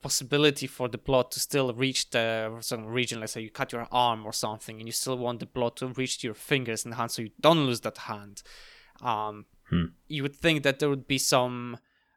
for the plot to still reach the some region. Let's say you cut your arm or something, and you still want the blood to reach your fingers and hand, so you don't lose that hand. Um, hmm. You would think that there would be some,